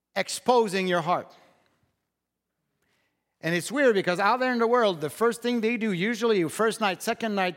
exposing your heart and it's weird because out there in the world the first thing they do usually first night second